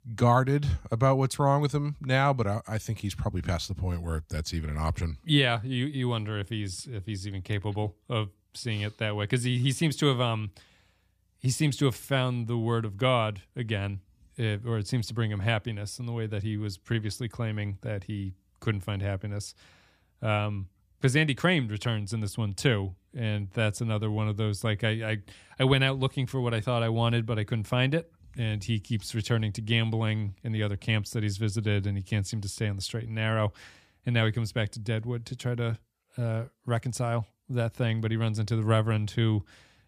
guarded about what's wrong with him now but I, I think he's probably past the point where that's even an option yeah you you wonder if he's if he's even capable of seeing it that way because he, he seems to have um he seems to have found the word of God again if, or it seems to bring him happiness in the way that he was previously claiming that he couldn't find happiness because um, Andy crane returns in this one too and that's another one of those like I, I I went out looking for what I thought I wanted but I couldn't find it and he keeps returning to gambling and the other camps that he's visited, and he can't seem to stay on the straight and narrow. And now he comes back to Deadwood to try to uh, reconcile that thing. But he runs into the Reverend, who uh,